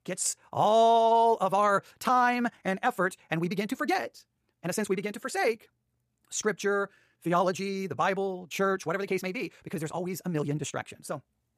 gets all of our time and effort and we begin to forget and a sense we begin to forsake scripture theology the bible church whatever the case may be because there's always a million distractions so